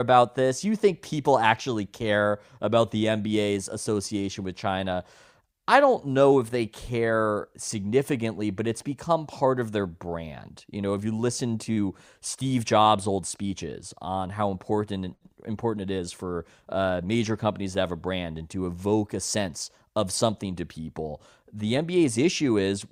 about this? You think people actually care about the NBA's association with China? I don't know if they care significantly, but it's become part of their brand. You know, if you listen to Steve Jobs' old speeches on how important important it is for uh, major companies to have a brand and to evoke a sense of something to people. The NBA's issue is